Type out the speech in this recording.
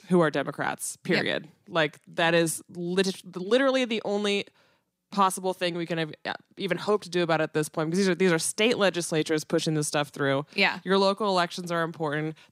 who are Democrats. Period. Yep. Like that is lit- literally the only. Possible thing we can have even hope to do about it at this point because these are these are state legislatures pushing this stuff through. Yeah, your local elections are important.